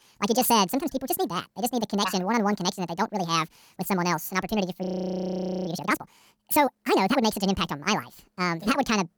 Like you just yes. said, sometimes people just need that. They just need the connection, one on one connection that they don't really have with someone else, an opportunity for you to share the gospel. So I know that would make such an impact on my life. Um, that would kind of